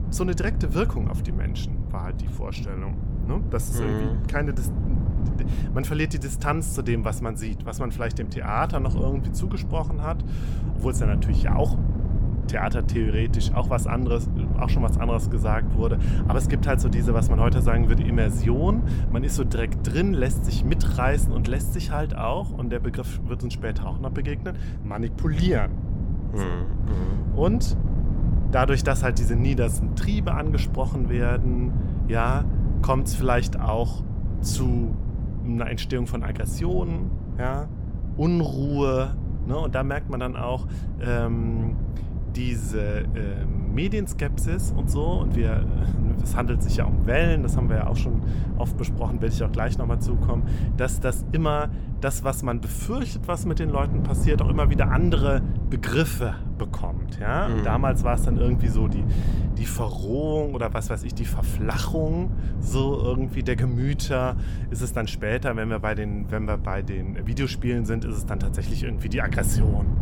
so eine direkte Wirkung auf die Menschen, war halt die Vorstellung. Ne? Das ist mhm. irgendwie keine, Dis- man verliert die Distanz zu dem, was man sieht, was man vielleicht dem Theater noch irgendwie zugesprochen hat. Obwohl es ja natürlich ja auch Theater theoretisch auch was anderes, auch schon was anderes gesagt wurde. Aber es gibt halt so diese, was man heute sagen wird, Immersion. Man ist so direkt drin, lässt sich mitreißen und lässt sich halt auch, und der Begriff wird uns später auch noch begegnen, manipulieren. So. Mhm. Mhm. Und dadurch, dass halt diese niedersten Triebe angesprochen werden, ja, Kommt es vielleicht auch zu einer Entstehung von Aggressionen, ja, Unruhe, ne? Und da merkt man dann auch, ähm diese äh, Medienskepsis und so, und wir, äh, es handelt sich ja um Wellen, das haben wir ja auch schon oft besprochen, werde ich auch gleich nochmal zukommen, dass das immer das, was man befürchtet, was mit den Leuten passiert, auch immer wieder andere Begriffe bekommt. Ja? Mhm. Und damals war es dann irgendwie so die, die Verrohung oder was weiß ich, die Verflachung, so irgendwie der Gemüter. Ist es dann später, wenn wir bei den, wenn wir bei den Videospielen sind, ist es dann tatsächlich irgendwie die Aggression.